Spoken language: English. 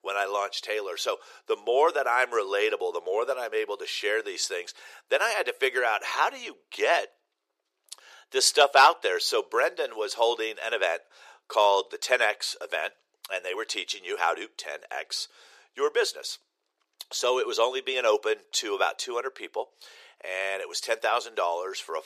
when I launched Taylor. So the more that I'm relatable, the more that I'm able to share these things, then I had to figure out how do you get this stuff out there. So Brendan was holding an event called the 10X event, and they were teaching you how to 10X your business. So, it was only being open to about 200 people, and it was $10,000 for a